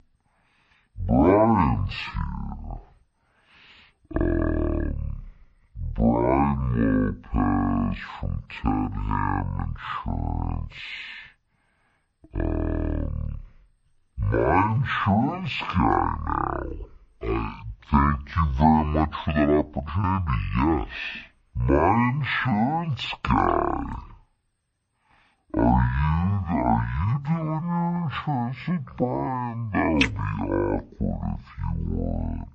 Brian's here. Um, Brian Lopez from Ted Ham Insurance. Um, my insurance guy now. I thank you very much for that opportunity. Yes, my insurance guy. Are you? Are you doing your insurance with Brian? That would be awkward if you weren't.